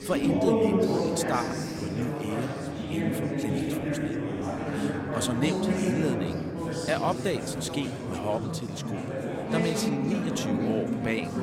for intet mindre end starten på en ny ære inden for planetforskningen. Og som nævnt i indledningen er opdagelsen sket med Hubble-teleskopet, der med sine 29 år på bagen